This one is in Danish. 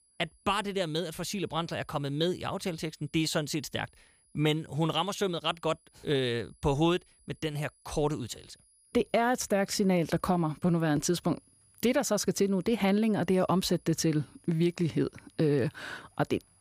at bare det der med, at fossile brændsler er kommet med i aftalteksten, det er sådan set stærkt. Men hun rammer sømmet ret godt øh, på hovedet med den her korte udtalelse det er et stærkt signal, der kommer på nuværende tidspunkt. Det, der så skal til nu, det er handling, og det er at omsætte det til virkelighed. og det er